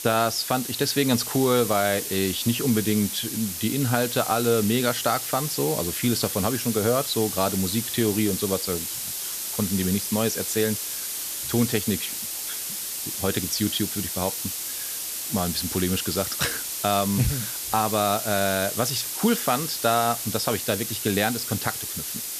Das fand ich deswegen ganz cool, weil ich nicht unbedingt die Inhalte alle mega stark fand. So, Also vieles davon habe ich schon gehört. So gerade Musiktheorie und sowas, da konnten die mir nichts Neues erzählen. Tontechnik, gut, heute gibt es YouTube, würde ich behaupten. Mal ein bisschen polemisch gesagt. ähm, mhm. Aber äh, was ich cool fand da, und das habe ich da wirklich gelernt, ist Kontakte knüpfen.